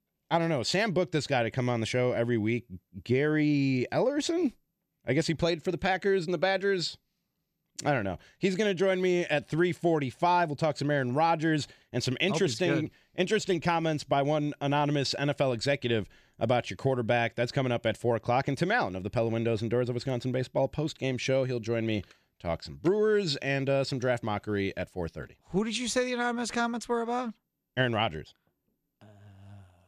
I don't know. Sam booked this guy to come on the show every week. Gary Ellerson. I guess he played for the Packers and the Badgers. I don't know. He's going to join me at three forty-five. We'll talk some Aaron Rodgers and some interesting, interesting comments by one anonymous NFL executive about your quarterback. That's coming up at four o'clock. And Tim Allen of the Pella Windows and Doors of Wisconsin Baseball Post Game Show. He'll join me, talk some Brewers and uh, some draft mockery at four thirty. Who did you say the anonymous comments were about? Aaron Rodgers. Uh...